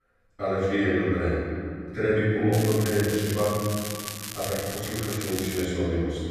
ale vždy jen dobré, které by pomohlo, kde je třeba, a tak posluchačům přineslo milost.